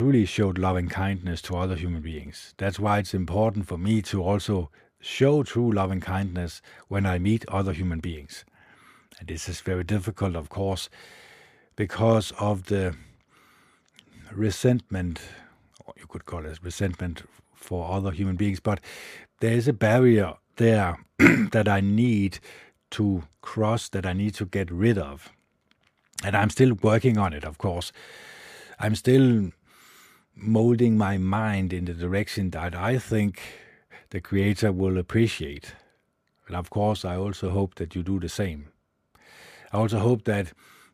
showed loving kindness to other human beings. That's why it's important for me to also show true loving kindness when I meet other human beings. And this is very difficult, of course, because of the Resentment, or you could call it resentment for other human beings, but there's a barrier there that I need to cross that I need to get rid of, and I'm still working on it, of course, I'm still molding my mind in the direction that I think the Creator will appreciate, and of course, I also hope that you do the same. I also hope that